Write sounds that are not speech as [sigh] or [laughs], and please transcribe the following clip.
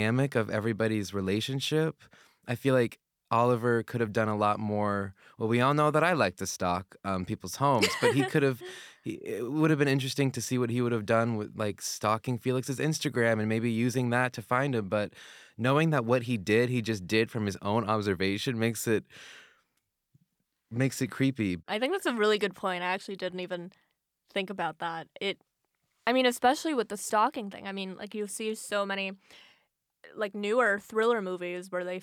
of everybody's relationship i feel like oliver could have done a lot more well we all know that i like to stalk um, people's homes but he [laughs] could have he, it would have been interesting to see what he would have done with like stalking felix's instagram and maybe using that to find him but knowing that what he did he just did from his own observation makes it makes it creepy i think that's a really good point i actually didn't even think about that it I mean, especially with the stalking thing. I mean, like, you see so many, like, newer thriller movies where they